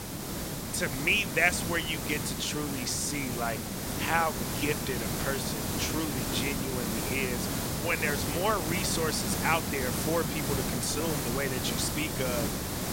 to me that's where you get to truly see like how gifted a person truly genuinely is when there's more resources out there for people to consume the way that you speak of